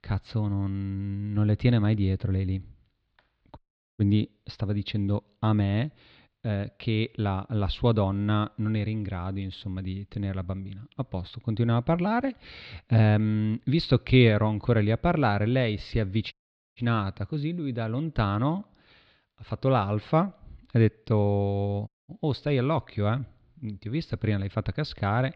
cazzo non, non le tiene mai dietro lei lì. Quindi stava dicendo a me eh, che la, la sua donna non era in grado, insomma, di tenere la bambina. A posto, continuava a parlare. Ehm, visto che ero ancora lì a parlare, lei si è avvicinata così lui da lontano, ha fatto l'alfa, ha detto, oh stai all'occhio, eh. Ti ho vista, prima l'hai fatta cascare.